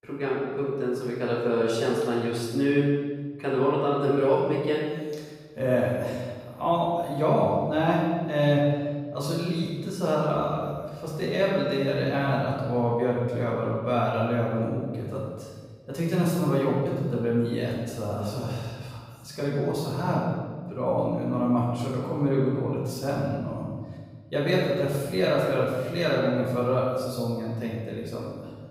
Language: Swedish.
programpunkten som vi kallar för Känslan just nu, kan det vara något annat än bra, Micke? Eh, ja, nej. Eh, alltså lite så här, fast det är väl det det är att vara björklövare och bära lövenoket. Att jag tyckte nästan det var jobbigt att det blev 9-1. Ska det gå så här bra nu några matcher, då kommer det gå dåligt sen. Och jag vet att jag flera, flera, flera gånger förra säsongen tänkte liksom